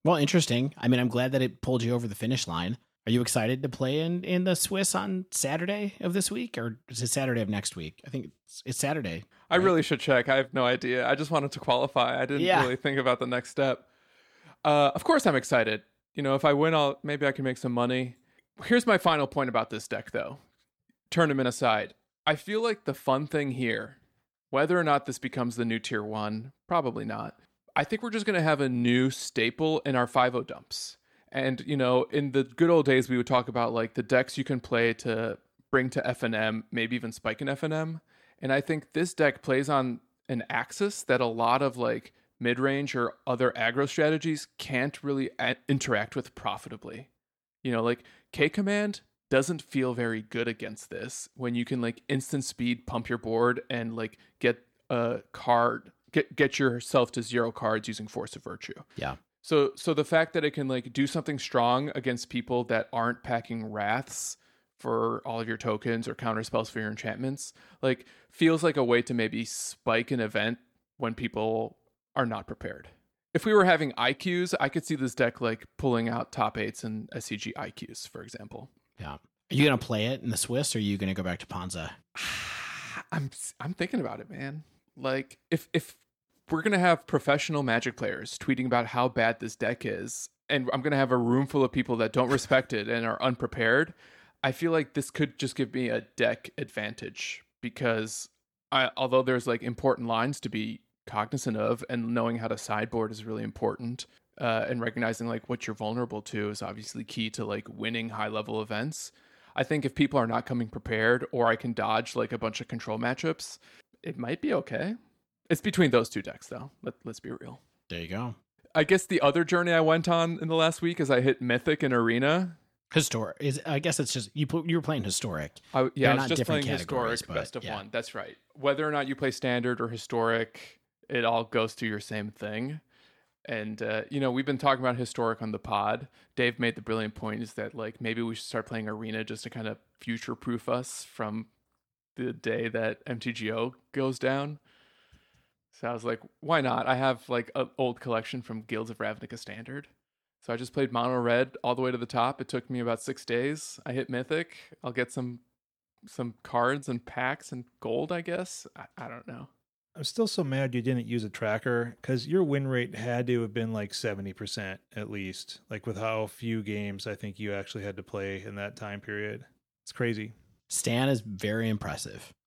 well, interesting. i mean, i'm glad that it pulled you over the finish line. are you excited to play in, in the swiss on saturday of this week, or is it saturday of next week? i think it's, it's saturday. Right? i really should check. i have no idea. i just wanted to qualify. i didn't yeah. really think about the next step. Uh, of course, i'm excited. you know, if i win, i'll maybe i can make some money. here's my final point about this deck, though. tournament aside, i feel like the fun thing here. Whether or not this becomes the new tier one, probably not. I think we're just going to have a new staple in our 5 dumps. And, you know, in the good old days, we would talk about like the decks you can play to bring to M, maybe even spike in F And I think this deck plays on an axis that a lot of like mid range or other aggro strategies can't really at- interact with profitably. You know, like K Command doesn't feel very good against this when you can like instant speed pump your board and like get a card get, get yourself to zero cards using force of virtue. Yeah. So so the fact that it can like do something strong against people that aren't packing wraths for all of your tokens or counter spells for your enchantments, like feels like a way to maybe spike an event when people are not prepared. If we were having IQs, I could see this deck like pulling out top eights and SCG IQs, for example. Yeah. Are you going to play it in the Swiss or are you going to go back to Ponza? I'm I'm thinking about it, man. Like if if we're going to have professional magic players tweeting about how bad this deck is and I'm going to have a room full of people that don't respect it and are unprepared, I feel like this could just give me a deck advantage because I, although there's like important lines to be cognizant of and knowing how to sideboard is really important. Uh, and recognizing like what you're vulnerable to is obviously key to like winning high level events. I think if people are not coming prepared, or I can dodge like a bunch of control matchups, it might be okay. It's between those two decks, though. Let- let's be real. There you go. I guess the other journey I went on in the last week is I hit mythic and arena. Historic. I guess it's just you. P- you're playing historic. I, yeah, I was just playing historic. Best of yeah. one. That's right. Whether or not you play standard or historic, it all goes to your same thing. And uh, you know we've been talking about historic on the pod. Dave made the brilliant point is that like maybe we should start playing arena just to kind of future proof us from the day that MTGO goes down. So I was like, why not? I have like an old collection from Guilds of Ravnica Standard. So I just played Mono Red all the way to the top. It took me about six days. I hit Mythic. I'll get some some cards and packs and gold. I guess I, I don't know. I'm still so mad you didn't use a tracker, cause your win rate had to have been like seventy percent at least. Like with how few games I think you actually had to play in that time period. It's crazy. Stan is very impressive.